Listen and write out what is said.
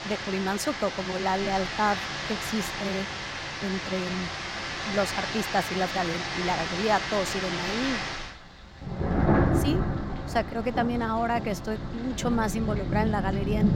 de Kurimansuto, como la lealtad que existe entre los artistas y, las galer- y la galería, todos siguen ahí. Sí, o sea, creo que también ahora que estoy mucho más involucrada en la galería, en